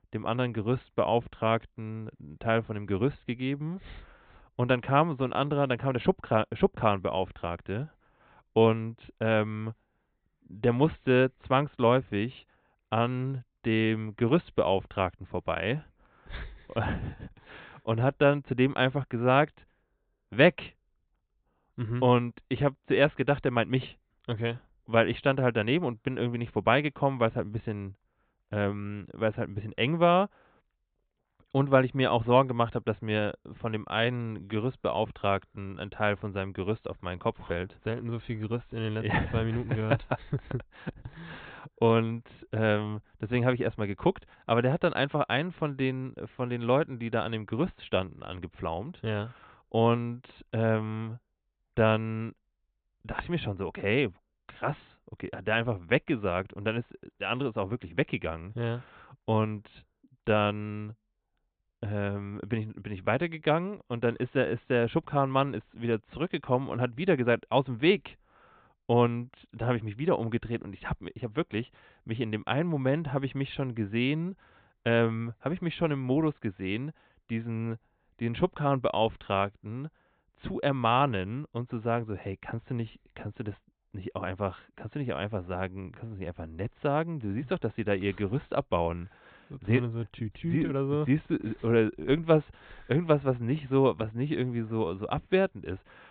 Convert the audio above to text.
dem anderen Gerüstbeauftragten einen Teil von dem Gerüst gegeben. Und dann kam so ein anderer, dann kam der Schubkahnbeauftragte und ähm, der musste zwangsläufig an dem Gerüstbeauftragten vorbei und hat dann zu dem einfach gesagt, weg. Mhm. Und ich habe zuerst gedacht, der meint mich. Okay. Weil ich stand halt daneben und bin irgendwie nicht vorbeigekommen, weil es halt ein bisschen ähm, halt ein bisschen eng war. Und weil ich mir auch Sorgen gemacht habe, dass mir von dem einen Gerüstbeauftragten ein Teil von seinem Gerüst auf meinen Kopf fällt. Selten so viel Gerüst in den letzten zwei Minuten gehört. Und ähm, deswegen habe ich erstmal geguckt. Aber der hat dann einfach einen von den, von den Leuten, die da an dem Gerüst standen, angepflaumt. Ja. Und ähm, dann dachte ich mir schon so: okay, krass, okay, hat der einfach weggesagt. Und dann ist der andere ist auch wirklich weggegangen. Ja. Und dann bin ich bin ich weitergegangen und dann ist der ist der Schubkarrenmann ist wieder zurückgekommen und hat wieder gesagt aus dem Weg und dann habe ich mich wieder umgedreht und ich habe ich habe wirklich mich in dem einen Moment habe ich mich schon gesehen ähm, habe ich mich schon im Modus gesehen diesen den beauftragten zu ermahnen und zu sagen so hey kannst du nicht kannst du das nicht auch einfach kannst du nicht auch einfach sagen kannst du nicht einfach nett sagen du siehst doch dass sie da ihr Gerüst abbauen sie, so tütüt sie, oder so. siehst du, oder irgendwas irgendwas was nicht so was nicht irgendwie so so abwertend ist